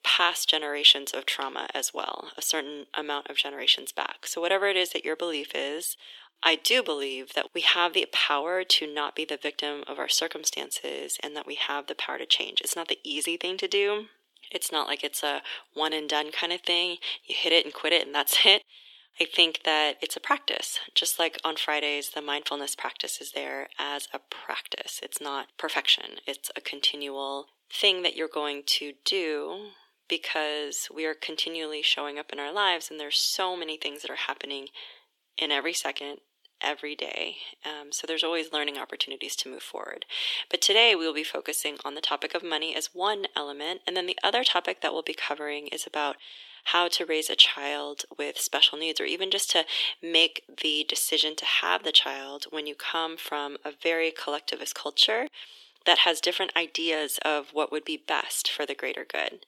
past generations of trauma as well a certain amount of generations back so whatever it is that your belief is I do believe that we have the power to not be the victim of our circumstances and that we have the power to change. It's not the easy thing to do. It's not like it's a one and done kind of thing. You hit it and quit it and that's it. I think that it's a practice. Just like on Fridays, the mindfulness practice is there as a practice. It's not perfection, it's a continual thing that you're going to do because we are continually showing up in our lives and there's so many things that are happening in every second every day um, so there's always learning opportunities to move forward but today we will be focusing on the topic of money as one element and then the other topic that we'll be covering is about how to raise a child with special needs or even just to make the decision to have the child when you come from a very collectivist culture that has different ideas of what would be best for the greater good